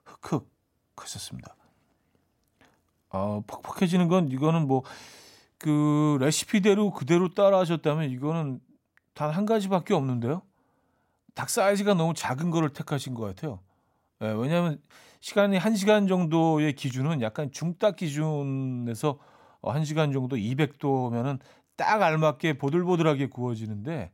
흑흑, 크셨습니다. 어, 퍽퍽해지는 건 이거는 뭐, 그, 레시피대로 그대로 따라 하셨다면 이거는 단한 가지밖에 없는데요. 닭 사이즈가 너무 작은 거를 택하신 것 같아요. 예, 네, 왜냐면 하 시간이 1 시간 정도의 기준은 약간 중딱 기준에서 1 시간 정도 200도면은 딱 알맞게 보들보들하게 구워지는데